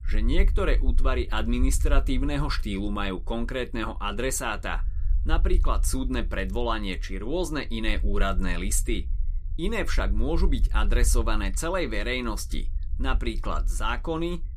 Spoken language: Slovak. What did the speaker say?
že niektoré útvary administratívneho štýlu majú konkrétneho adresáta, napríklad súdne predvolanie či rôzne iné úradné listy. Iné však môžu byť adresované celej verejnosti napríklad zákony,